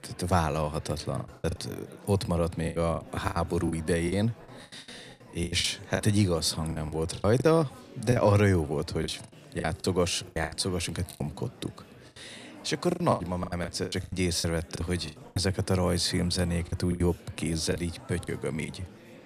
tehát vállalhatatlan. Tehát ott maradt még a háború idején, és hát egy igaz hang nem volt rajta, de arra jó volt, hogy játszogass, játszogassunk, nyomkodtuk. És akkor a nagymamám egyszer csak így észrevette, hogy ezeket a rajzfilmzenéket úgy jobb kézzel így pötyögöm így